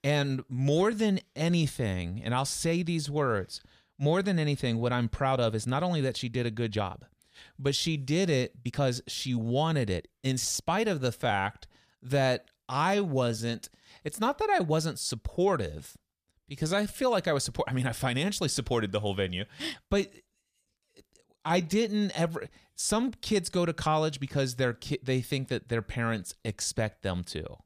And more than anything, and I'll say these words: more than anything, what I'm proud of is not only that she did a good job, but she did it because she wanted it. In spite of the fact that I wasn't, it's not that I wasn't supportive. Because I feel like I was support. I mean, I financially supported the whole venue, but I didn't ever. Some kids go to college because their ki- they think that their parents expect them to,